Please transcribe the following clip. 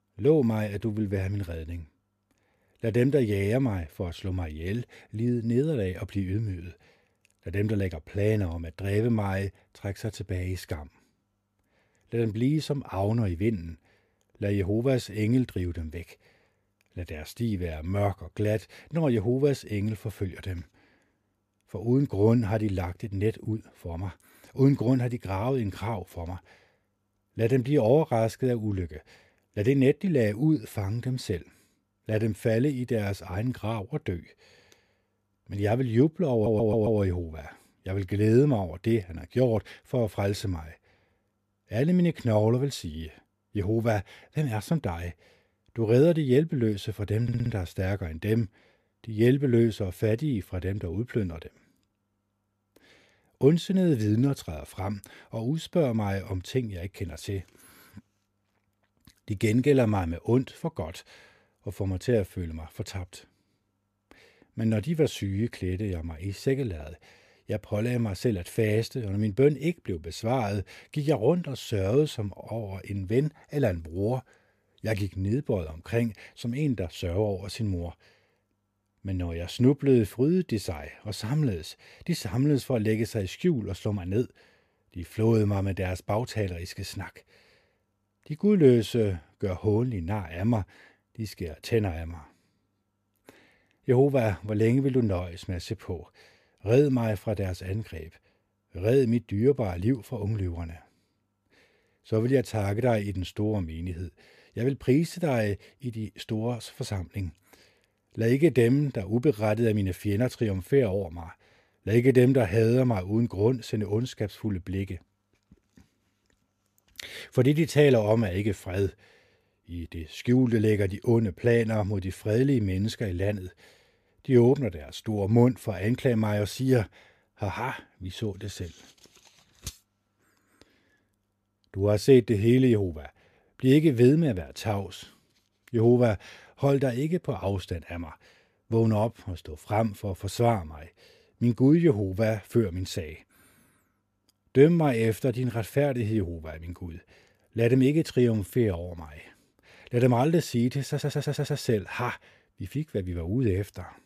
Lå mig, at du vil være min redning. Lad dem, der jager mig for at slå mig ihjel, lide nederlag og blive ydmyget. Lad dem, der lægger planer om at dræbe mig, trække sig tilbage i skam. Lad dem blive som avner i vinden. Lad Jehovas engel drive dem væk. Lad deres sti være mørk og glat, når Jehovas engel forfølger dem. For uden grund har de lagt et net ud for mig. Uden grund har de gravet en grav for mig. Lad dem blive overrasket af ulykke. Lad det net, de lagde ud, fange dem selv. Lad dem falde i deres egen grav og dø. Men jeg vil juble over Jehova. Jeg vil glæde mig over det, han har gjort for at frelse mig. Alle mine knogler vil sige: "Jehova, den er som dig." Du redder de hjælpeløse fra dem, der er stærkere end dem, de hjælpeløse og fattige fra dem, der udplønner dem. Ødelsenede vidner træder frem og udspørger mig om ting, jeg ikke kender til. De gengælder mig med ondt for godt og får mig til at føle mig fortabt. Men når de var syge, klædte jeg mig i sækeklædet. Jeg pålagde mig selv at faste, og når min bøn ikke blev besvaret, gik jeg rundt og sørgede som over en ven eller en bror. Jeg gik nedbøjet omkring, som en, der sørger over sin mor. Men når jeg snublede, frydede de sig og samledes. De samledes for at lægge sig i skjul og slå mig ned. De flåede mig med deres bagtaleriske snak. De gudløse gør hålen i nar af mig. De skærer tænder af mig. Jehova, hvor længe vil du nøjes med at se på? Red mig fra deres angreb. Red mit dyrebare liv fra umlyverne. Så vil jeg takke dig i den store menighed. Jeg vil prise dig i de store forsamling. Lad ikke dem, der uberettet af mine fjender, triumfere over mig. Lad ikke dem, der hader mig uden grund, sende ondskabsfulde blikke. For det, de taler om, er ikke fred. I det skjulte lægger de onde planer mod de fredelige mennesker i landet. De åbner deres store mund for at anklage mig og siger, Haha, vi så det selv. Du har set det hele, Jehova. Bliv ikke ved med at være tavs. Jehova, hold dig ikke på afstand af mig. Vågn op og stå frem for at forsvare mig. Min Gud, Jehova, før min sag. Døm mig efter din retfærdighed, Jehova, min Gud. Lad dem ikke triumfere over mig. Lad dem aldrig sige til sig selv, ha, vi fik, hvad vi var ude efter.